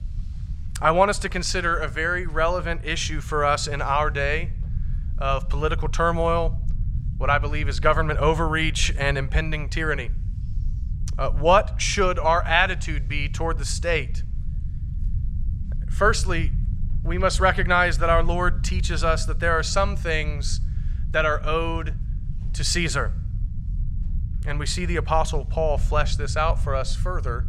I want us to consider a very relevant issue for us in our day. Of political turmoil, what I believe is government overreach and impending tyranny. Uh, what should our attitude be toward the state? Firstly, we must recognize that our Lord teaches us that there are some things that are owed to Caesar. And we see the Apostle Paul flesh this out for us further